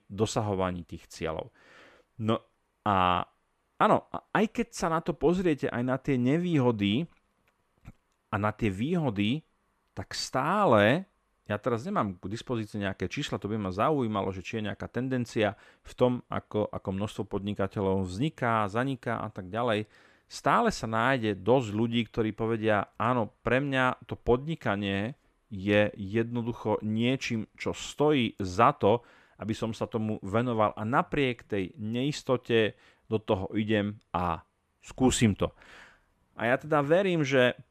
dosahovaní tých cieľov. No a áno, aj keď sa na to pozriete, aj na tie nevýhody a na tie výhody, tak stále... Ja teraz nemám k dispozícii nejaké čísla, to by ma zaujímalo, že či je nejaká tendencia v tom, ako, ako množstvo podnikateľov vzniká, zaniká a tak ďalej. Stále sa nájde dosť ľudí, ktorí povedia, áno, pre mňa to podnikanie je jednoducho niečím, čo stojí za to, aby som sa tomu venoval a napriek tej neistote do toho idem a skúsim to. A ja teda verím, že